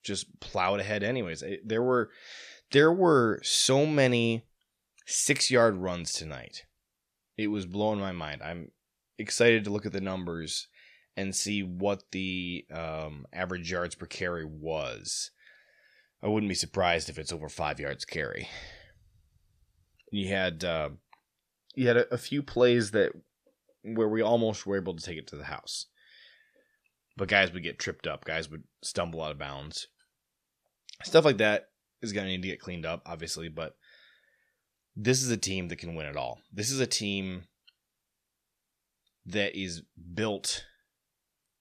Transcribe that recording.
just plowed ahead, anyways. There were, there were so many six-yard runs tonight. It was blowing my mind. I'm excited to look at the numbers and see what the um average yards per carry was. I wouldn't be surprised if it's over five yards carry. You had, uh, you had a, a few plays that where we almost were able to take it to the house. But guys would get tripped up, guys would stumble out of bounds. Stuff like that is gonna need to get cleaned up, obviously, but this is a team that can win it all. This is a team that is built